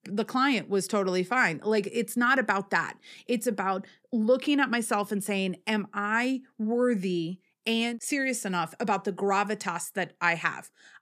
The client was totally fine. Like, it's not about that. It's about looking at myself and saying, Am I worthy and serious enough about the gravitas that I have?